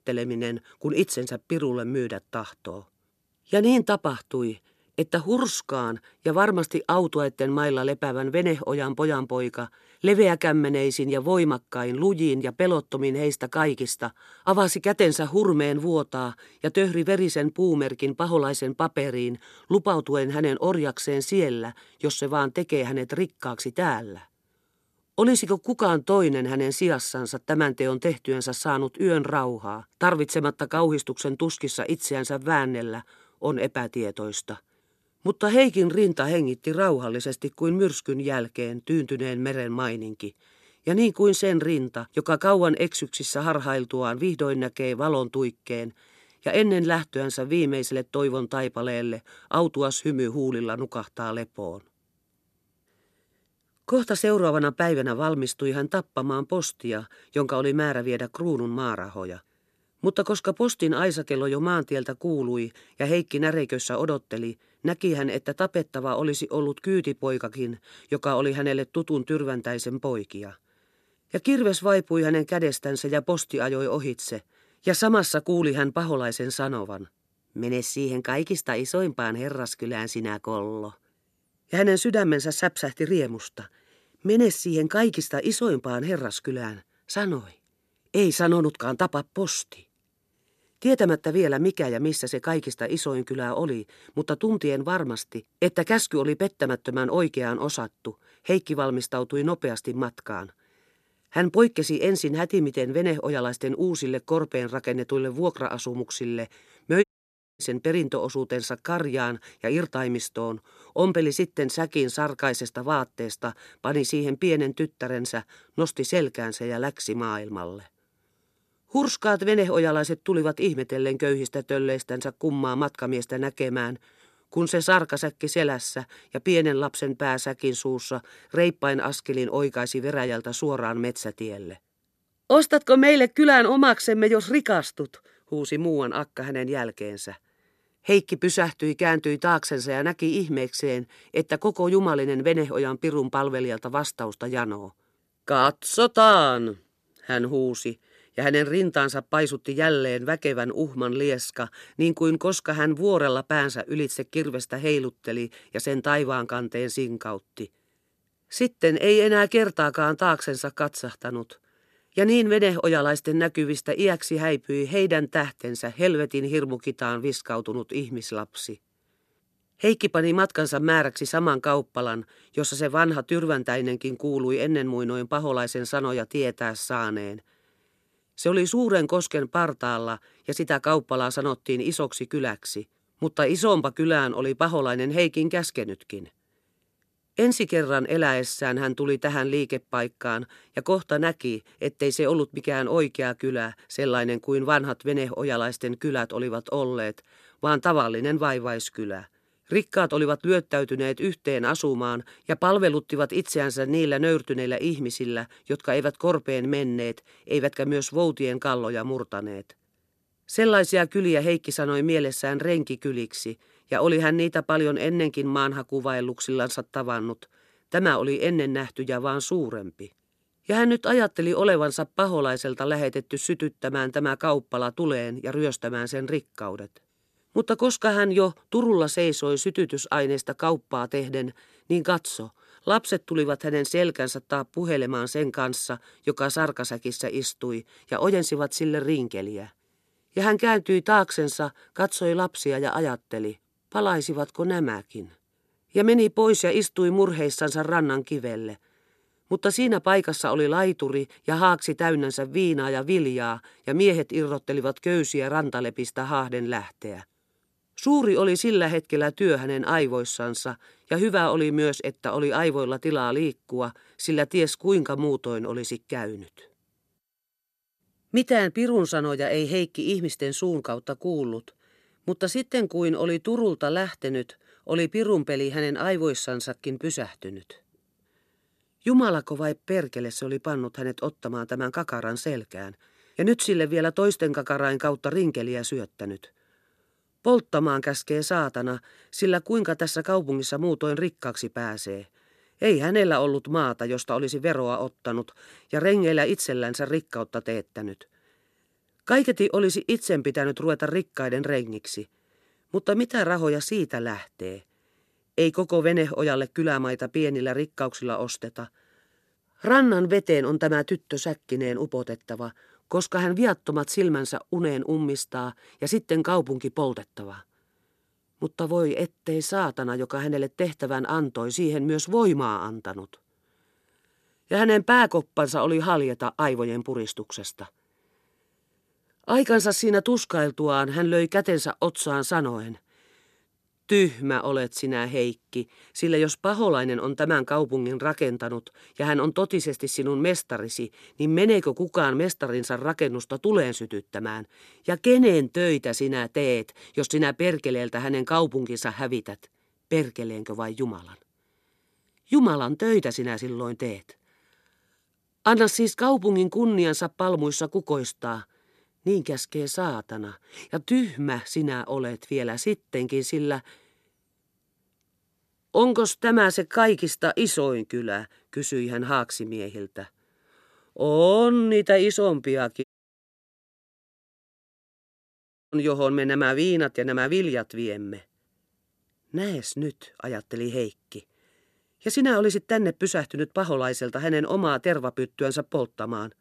kun itsensä pirulle myydä tahtoo. Ja niin tapahtui että hurskaan ja varmasti autuaitten mailla lepävän veneojan pojanpoika, leveäkämmeneisin ja voimakkain lujiin ja pelottomin heistä kaikista, avasi kätensä hurmeen vuotaa ja töhri verisen puumerkin paholaisen paperiin, lupautuen hänen orjakseen siellä, jos se vaan tekee hänet rikkaaksi täällä. Olisiko kukaan toinen hänen sijassansa tämän teon tehtyänsä saanut yön rauhaa, tarvitsematta kauhistuksen tuskissa itseänsä väännellä, on epätietoista. Mutta Heikin rinta hengitti rauhallisesti kuin myrskyn jälkeen tyyntyneen meren maininki. Ja niin kuin sen rinta, joka kauan eksyksissä harhailtuaan vihdoin näkee valon tuikkeen, ja ennen lähtöänsä viimeiselle toivon taipaleelle autuas hymy huulilla nukahtaa lepoon. Kohta seuraavana päivänä valmistui hän tappamaan postia, jonka oli määrä viedä kruunun maarahoja. Mutta koska postin aisakello jo maantieltä kuului ja Heikki näreikössä odotteli, näki hän, että tapettava olisi ollut kyytipoikakin, joka oli hänelle tutun tyrväntäisen poikia. Ja kirves vaipui hänen kädestänsä ja posti ajoi ohitse, ja samassa kuuli hän paholaisen sanovan, mene siihen kaikista isoimpaan herraskylään sinä kollo. Ja hänen sydämensä säpsähti riemusta, mene siihen kaikista isoimpaan herraskylään, sanoi, ei sanonutkaan tapa posti. Tietämättä vielä mikä ja missä se kaikista isoin kylä oli, mutta tuntien varmasti, että käsky oli pettämättömän oikeaan osattu, Heikki valmistautui nopeasti matkaan. Hän poikkesi ensin hätimiten veneojalaisten uusille korpeen rakennetuille vuokraasumuksille, möi vähäisen perintöosuutensa karjaan ja irtaimistoon, ompeli sitten säkin sarkaisesta vaatteesta, pani siihen pienen tyttärensä, nosti selkäänsä ja läksi maailmalle. Hurskaat veneojalaiset tulivat ihmetellen köyhistä tölleistänsä kummaa matkamiestä näkemään, kun se sarkasäkki selässä ja pienen lapsen pääsäkin suussa reippain askelin oikaisi veräjältä suoraan metsätielle. Ostatko meille kylän omaksemme, jos rikastut, huusi muuan akka hänen jälkeensä. Heikki pysähtyi, kääntyi taaksensa ja näki ihmeekseen, että koko jumalinen venehojan pirun palvelijalta vastausta janoo. Katsotaan, hän huusi ja hänen rintaansa paisutti jälleen väkevän uhman lieska, niin kuin koska hän vuorella päänsä ylitse kirvestä heilutteli ja sen taivaan kanteen sinkautti. Sitten ei enää kertaakaan taaksensa katsahtanut. Ja niin veneojalaisten näkyvistä iäksi häipyi heidän tähtensä helvetin hirmukitaan viskautunut ihmislapsi. Heikki pani matkansa määräksi saman kauppalan, jossa se vanha tyrväntäinenkin kuului ennen muinoin paholaisen sanoja tietää saaneen. Se oli suuren kosken partaalla ja sitä kauppalaa sanottiin isoksi kyläksi, mutta isompa kylään oli paholainen Heikin käskenytkin. Ensi kerran eläessään hän tuli tähän liikepaikkaan ja kohta näki, ettei se ollut mikään oikea kylä, sellainen kuin vanhat venehojalaisten kylät olivat olleet, vaan tavallinen vaivaiskylä. Rikkaat olivat lyöttäytyneet yhteen asumaan ja palveluttivat itseänsä niillä nöyrtyneillä ihmisillä, jotka eivät korpeen menneet, eivätkä myös voutien kalloja murtaneet. Sellaisia kyliä Heikki sanoi mielessään renkikyliksi, ja oli hän niitä paljon ennenkin maanhakuvaelluksillansa tavannut. Tämä oli ennen ja vaan suurempi. Ja hän nyt ajatteli olevansa paholaiselta lähetetty sytyttämään tämä kauppala tuleen ja ryöstämään sen rikkaudet. Mutta koska hän jo Turulla seisoi sytytysaineista kauppaa tehden, niin katso, lapset tulivat hänen selkänsä taa puhelemaan sen kanssa, joka sarkasäkissä istui, ja ojensivat sille rinkeliä. Ja hän kääntyi taaksensa, katsoi lapsia ja ajatteli, palaisivatko nämäkin. Ja meni pois ja istui murheissansa rannan kivelle. Mutta siinä paikassa oli laituri ja haaksi täynnänsä viinaa ja viljaa, ja miehet irrottelivat köysiä rantalepistä haahden lähteä. Suuri oli sillä hetkellä työ hänen aivoissansa, ja hyvä oli myös, että oli aivoilla tilaa liikkua, sillä ties kuinka muutoin olisi käynyt. Mitään pirun sanoja ei Heikki ihmisten suun kautta kuullut, mutta sitten kuin oli Turulta lähtenyt, oli pirunpeli hänen aivoissansakin pysähtynyt. Jumalako vai perkele se oli pannut hänet ottamaan tämän kakaran selkään, ja nyt sille vielä toisten kakarain kautta rinkeliä syöttänyt – Polttamaan käskee saatana, sillä kuinka tässä kaupungissa muutoin rikkaaksi pääsee. Ei hänellä ollut maata, josta olisi veroa ottanut ja rengeillä itsellänsä rikkautta teettänyt. Kaiketi olisi itsen pitänyt ruveta rikkaiden rengiksi, mutta mitä rahoja siitä lähtee? Ei koko vene veneojalle kylämaita pienillä rikkauksilla osteta. Rannan veteen on tämä tyttö säkkineen upotettava, koska hän viattomat silmänsä uneen ummistaa ja sitten kaupunki poltettava. Mutta voi ettei saatana, joka hänelle tehtävän antoi, siihen myös voimaa antanut. Ja hänen pääkoppansa oli haljeta aivojen puristuksesta. Aikansa siinä tuskailtuaan hän löi kätensä otsaan sanoen. Tyhmä olet sinä, Heikki, sillä jos paholainen on tämän kaupungin rakentanut ja hän on totisesti sinun mestarisi, niin meneekö kukaan mestarinsa rakennusta tuleen sytyttämään? Ja kenen töitä sinä teet, jos sinä perkeleeltä hänen kaupunkinsa hävität? Perkeleenkö vai Jumalan? Jumalan töitä sinä silloin teet. Anna siis kaupungin kunniansa palmuissa kukoistaa niin käskee saatana. Ja tyhmä sinä olet vielä sittenkin, sillä onko tämä se kaikista isoin kylä, kysyi hän haaksimiehiltä. On niitä isompiakin, on, johon me nämä viinat ja nämä viljat viemme. Näes nyt, ajatteli Heikki, ja sinä olisit tänne pysähtynyt paholaiselta hänen omaa tervapyttyänsä polttamaan.